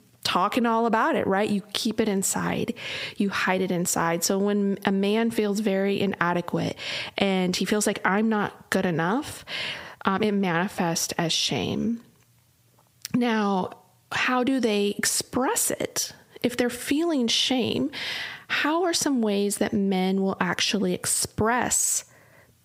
talking all about it, right? You keep it inside, you hide it inside. So, when a man feels very inadequate and he feels like I'm not good enough, um, it manifests as shame. Now, how do they express it? If they're feeling shame, how are some ways that men will actually express